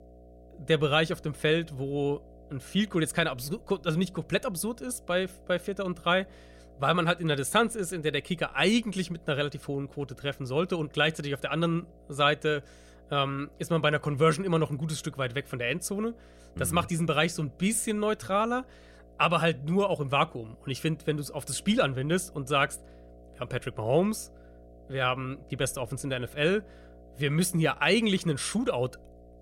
der Bereich auf dem Feld, wo ein field gut jetzt keine absur- also nicht komplett absurd ist bei, bei Vierter und Drei, weil man halt in der Distanz ist, in der der Kicker eigentlich mit einer relativ hohen Quote treffen sollte. Und gleichzeitig auf der anderen Seite ähm, ist man bei einer Conversion immer noch ein gutes Stück weit weg von der Endzone. Das mhm. macht diesen Bereich so ein bisschen neutraler, aber halt nur auch im Vakuum. Und ich finde, wenn du es auf das Spiel anwendest und sagst, wir haben Patrick Mahomes, wir haben die beste Offense in der NFL, wir müssen ja eigentlich einen Shootout